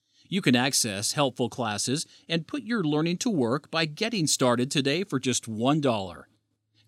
you can access helpful classes and put your learning to work by getting started today for just